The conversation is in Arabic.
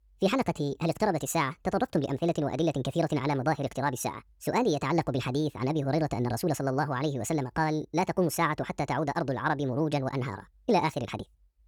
في حلقة هل اقتربت الساعة تطرقتم لأمثلة وأدلة كثيرة على مظاهر اقتراب الساعة سؤالي يتعلق بالحديث عن أبي هريرة أن الرسول صلى الله عليه وسلم قال لا تقوم الساعة حتى تعود أرض العرب مروجا وأنهارا إلى آخر الحديث